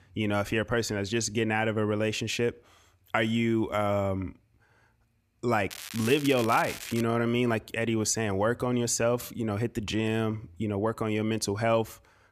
you know if you're a person that's just getting out of a relationship are you um, like Live your life, you know what I mean? Like Eddie was saying, work on yourself, you know, hit the gym, you know, work on your mental health,